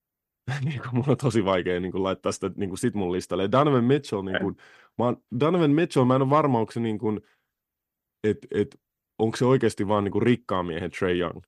mulla on tosi vaikea niinku, laittaa sitä niinku, sit mun listalle. Donovan Mitchell, niinku, eh. mä oon, Mitchell, mä en ole varma, onko se, niinku, et, et, onko se oikeasti vain niinku, rikkaamiehen kuin, Trey Young.